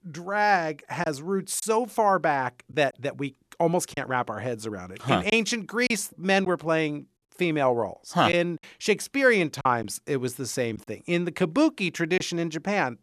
drag has roots so far back that, that we almost can't wrap our heads around it. Huh. In ancient Greece, men were playing female roles huh. in shakespearean times it was the same thing in the kabuki tradition in japan